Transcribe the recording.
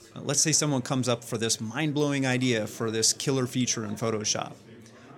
Let's say someone comes up for this mind blowing idea for this killer feature in Photoshop.